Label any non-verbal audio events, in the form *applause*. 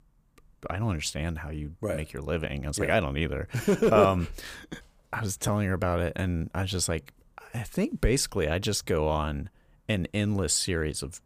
i don't understand how you right. make your living and i was yeah. like i don't either *laughs* um, i was telling her about it and i was just like i think basically i just go on an endless series of